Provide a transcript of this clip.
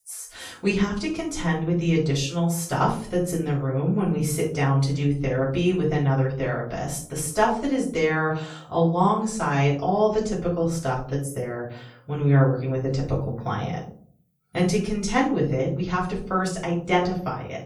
we have to contend with the additional stuff that's in the room when we sit down to do therapy with another therapist. The stuff that is there alongside all the typical stuff that's there when we are working with a typical client. And to contend with it, we have to first identify it